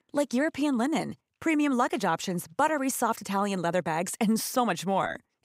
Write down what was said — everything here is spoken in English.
like European linen. Premium luggage options, buttery soft Italian leather bags, and so much more,